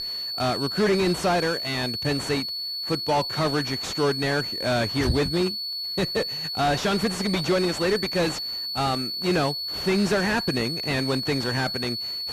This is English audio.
uh, recruiting insider and Penn State football coverage extraordinaire, uh, here with me. uh Sean Fitz is gonna be joining us later because um, you know, things are happening, and when things are happening,